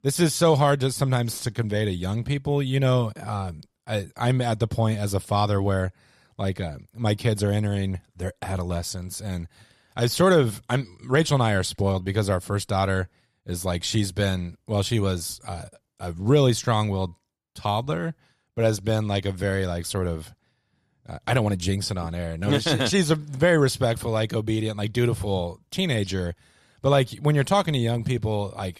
This is so hard to sometimes to convey to young people. You know, um, I, I'm at the point as a father where, like, uh, my kids are entering their adolescence, and I sort of I'm Rachel and I are spoiled because our first daughter is like she's been well, she was uh, a really strong-willed toddler, but has been like a very like sort of uh, I don't want to jinx it on air. No, she, she's a very respectful, like obedient, like dutiful teenager. But like when you're talking to young people,